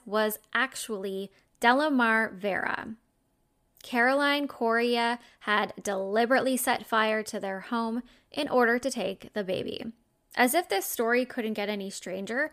was actually Delamar Vera. Caroline Correa had deliberately set fire to their home in order to take the baby. As if this story couldn't get any stranger,